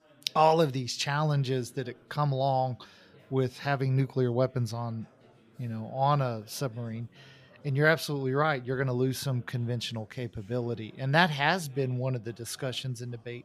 all of these challenges that it come along with having nuclear weapons on you know on a submarine, and you're absolutely right you're going to lose some conventional capability and that has been one of the discussions and